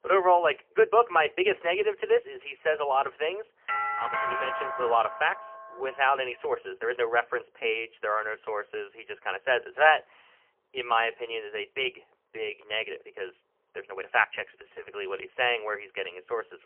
But overall, like, good book. My biggest negative to this is he says a lot of things. Um, he mentions a lot of facts without any sources. There is no reference page, there are no sources. He just kind of says it's so that. In my opinion, it is a big, big negative because there's no way to fact check specifically what he's saying, where he's getting his sources